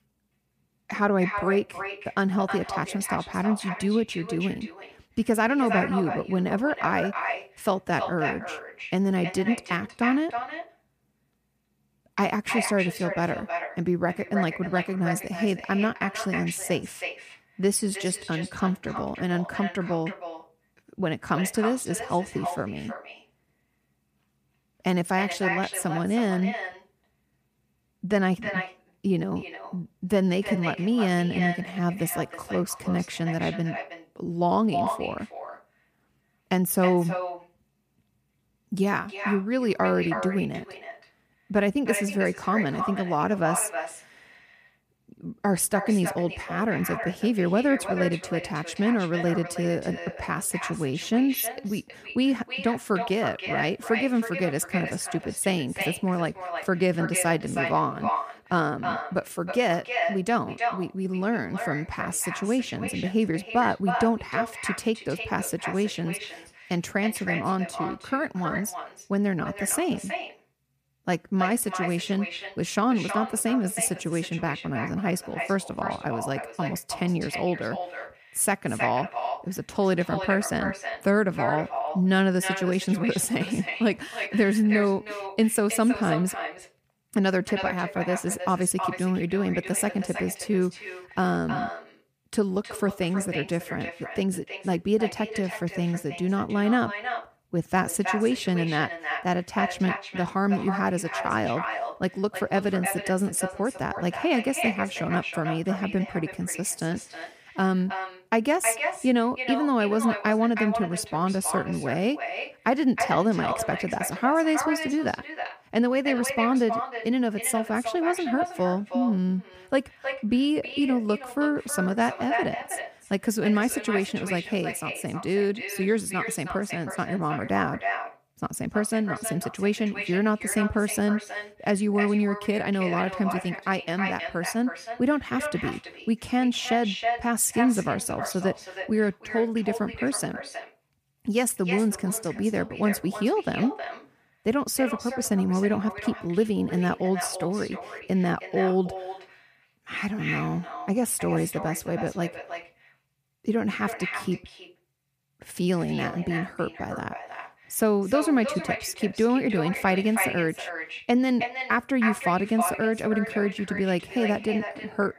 how do I break the unhealthy attachment style patterns? You do what you're doing. Because I don't know about you, but whenever I felt that urge and then i didn't act on it i actually started to feel better and be rec- and like would recognize that hey i'm not actually unsafe this is just uncomfortable and uncomfortable when it comes to this is healthy for me and if i actually let someone in then i you know then they can let me in and we can have this like close connection that i've been longing for and so yeah, you're really already doing it, but I think this is very common. I think a lot of us are stuck in these old patterns of behavior, whether it's related to attachment or related to a, a past situations. We we don't forget, right? Forgive and forget is kind of a stupid saying because it's more like forgive and decide to move on. Um, but forget, we don't. We we learn from past situations and behaviors, but we don't have to take those past situations and transfer them onto current ones when they're not the same. Like my situation with Sean was not the same as the situation back when I was in high school. First of all, I was like almost 10 years older. Second of all, it was a totally different person. Third of all, none of the situations were the same. Like there's no and so sometimes another tip I have for this is obviously keep doing what you're doing, but the second tip is to um to look for things that are different, that things that like be a detective for things that do not line up with that situation and that that attachment, the harm that you had as a child. Like, look for evidence that doesn't support that. Like, hey, I guess they have shown up for me. They have been pretty consistent. Um, I guess you know, even though I wasn't, I wanted them to respond a certain way. I didn't tell them I expected that. So how are they supposed to do that? And the way they responded in and of itself actually wasn't hurtful. Hmm. Like, be, you know, look for some of that evidence. Like, because in my situation, it was like, hey, it's not the same dude. So yours is not the same person. It's not your mom or dad. It's not the same person, not the same situation. You're not the same person as you were when you were a kid. I know a lot of times we think, I am that person. We don't have to be. We can shed past skins of ourselves so that we are a totally different person. Yes, the wounds can still be there, but once we heal them, they don't serve a purpose anymore. We don't have to keep living in that old story, in that old, I don't know, I guess story is the best way, but like you don't have to keep feeling that and being hurt by that. So those are my two tips. Keep doing what you're doing, fight against the urge. And then after you fought against the urge, I would encourage you to be like, hey, that didn't hurt